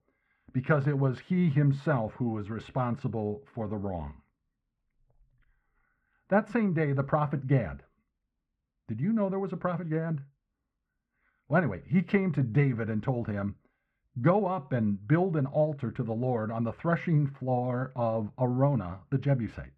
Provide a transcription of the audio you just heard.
because it was he himself who was responsible for the wrong. That same day, the prophet Gad did you know there was a prophet Gad? Well, anyway, he came to David and told him go up and build an altar to the Lord on the threshing floor of Arona, the Jebusite.